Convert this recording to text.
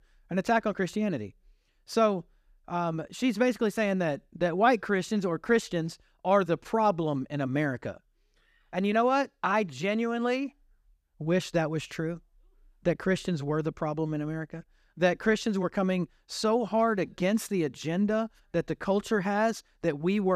an attack on Christianity. So um, she's basically saying that, that white Christians or Christians are the problem in America. And you know what? I genuinely wish that was true that Christians were the problem in America, that Christians were coming so hard against the agenda that the culture has that we